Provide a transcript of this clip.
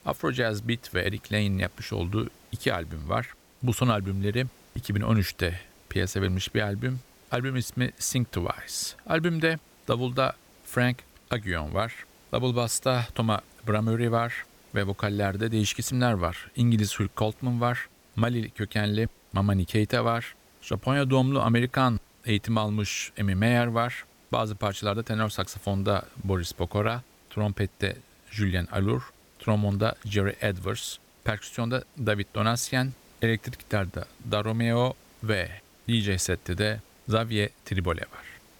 Afro Jazz Beat ve Eric Lane'in yapmış olduğu iki albüm var. Bu son albümleri 2013'te piyasa verilmiş bir albüm. Albüm ismi Sing to Vice. Albümde davulda Frank Aguillon var. Double Bass'ta Toma Bramuri var. Ve vokallerde değişik isimler var. İngiliz Hulk Coltman var. Mali kökenli Mama Nikita var. Japonya doğumlu Amerikan eğitim almış Emi Meyer var. Bazı parçalarda tenor saksafonda Boris Pokora, trompette Julian Alur, tromonda Jerry Edwards, perküsyonda David Donasyen, elektrik gitarda Daromeo ve DJ sette de Xavier Tribole var.